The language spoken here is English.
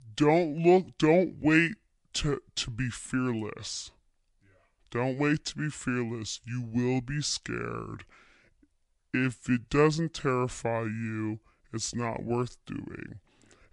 don't look don't wait to, to be fearless don't wait to be fearless you will be scared if it doesn't terrify you it's not worth doing